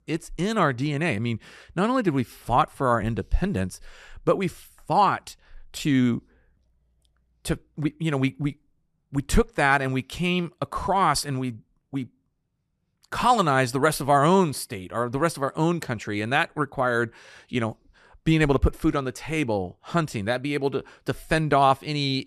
it's in our DNA. I mean, not only did we fought for our independence, but we fought to to we you know, we we we took that and we came across and we we colonized the rest of our own state or the rest of our own country and that required, you know, being able to put food on the table, hunting, that be able to, to fend off any